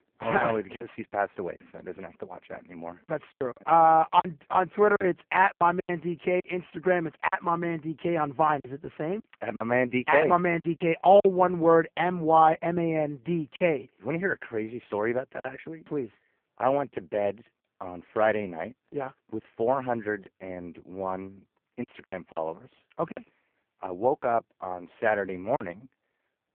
Oh no, because he's passed away, so he doesn't have to watch out anymore. That's true. Uh, on, on Twitter it's at my man Instagram, it's at my man on Vine. Is it the same? At my man DK. At my man DK. All one word M Y M A N D K. You wanna hear a crazy story about that actually? Please. I went to bed on Friday night. Yeah. With four hundred and one Instagram followers. Okay. I woke up on Saturday morning.